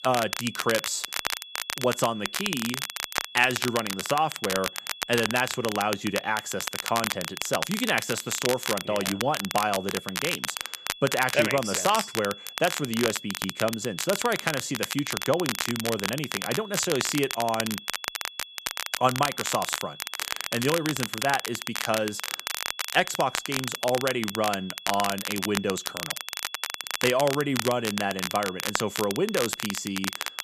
uh, decrypts what's on the key as you're running the software, and then that's what allows you to access the content itself. You can access the storefront yeah. all you want and buy all the different games but to actually run the sense. software that's where the usb key comes in so that's where i kind of see the future going to more than anything i don't necessarily see it on on microsoft's front and the only reason for that is because xbox games already run on a windows kernel they already run in that environment and so for a windows pc